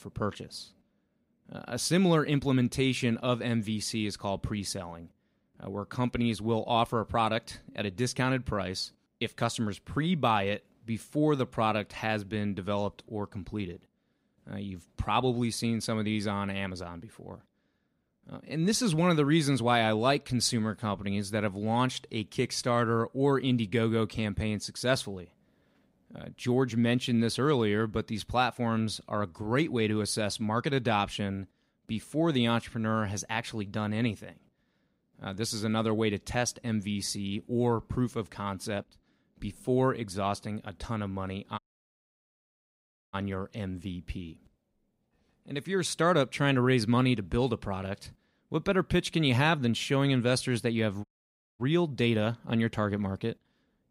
for purchase. A similar implementation of MVC is called pre selling, where companies will offer a product at a discounted price if customers pre buy it before the product has been developed or completed. You've probably seen some of these on Amazon before. And this is one of the reasons why I like consumer companies that have launched a Kickstarter or Indiegogo campaign successfully. Uh, George mentioned this earlier, but these platforms are a great way to assess market adoption before the entrepreneur has actually done anything. Uh, this is another way to test MVC or proof of concept before exhausting a ton of money on your MVP. And if you're a startup trying to raise money to build a product, what better pitch can you have than showing investors that you have real data on your target market,